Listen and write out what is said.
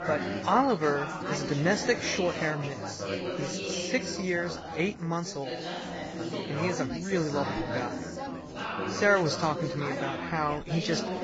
But Oliver is a domestic short hair mix. He's six years, eight months old, and he is a really lovable guy. Sarah was talking to me about how he just